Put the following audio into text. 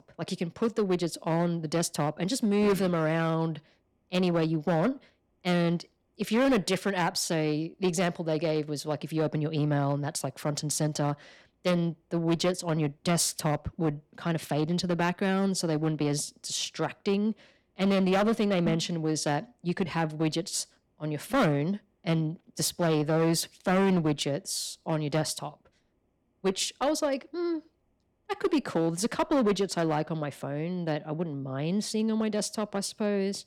Like, you can put the widgets on the desktop and just move Mm. them around anywhere you want. And if you're in a different app say the example they gave was like if you open your email and that's like front and center then the widgets on your desktop would kind of fade into the background so they wouldn't be as distracting and then the other thing they mentioned was that you could have widgets on your phone and display those phone widgets on your desktop which i was like mm, that could be cool there's a couple of widgets i like on my phone that i wouldn't mind seeing on my desktop i suppose